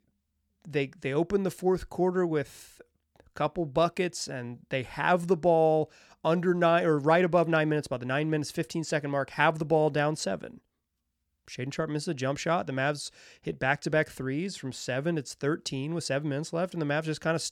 they they opened the fourth quarter with Couple buckets, and they have the ball under nine or right above nine minutes, about the nine minutes, 15 second mark, have the ball down seven. Shaden Sharp misses a jump shot. The Mavs hit back to back threes from seven. It's 13 with seven minutes left, and the Mavs just kind of